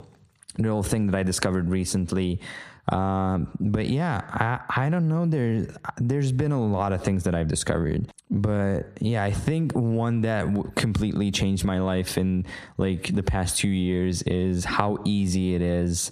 little thing that I discovered recently um, but yeah I, I don't know there there's been a lot of things that I've discovered but yeah i think one that w- completely changed my life in like the past two years is how easy it is